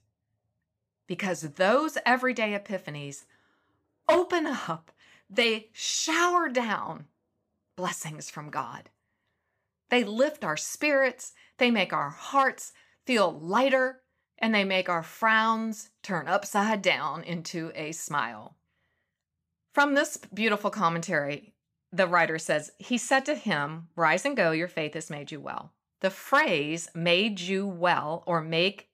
because those everyday epiphanies open up, they shower down blessings from God. They lift our spirits, they make our hearts feel lighter, and they make our frowns turn upside down into a smile. From this beautiful commentary, the writer says, He said to him, Rise and go, your faith has made you well the phrase made you well or make